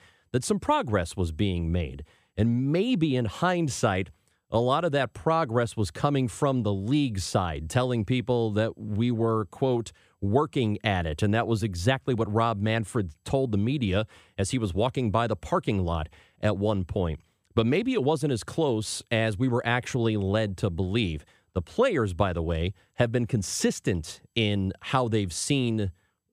that some progress was being made. And maybe in hindsight, a lot of that progress was coming from the league side, telling people that we were, quote, working at it. And that was exactly what Rob Manfred told the media as he was walking by the parking lot at one point. But maybe it wasn't as close as we were actually led to believe. The players, by the way, have been consistent in how they've seen